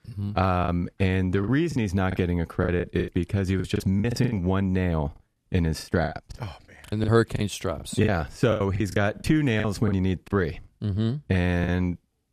Mm-hmm. Um, and the reason he's not getting a credit is because he was just missing one nail in his straps. Oh, man. And the hurricane straps. Yeah, so he's got two nails when you need three, mm-hmm. and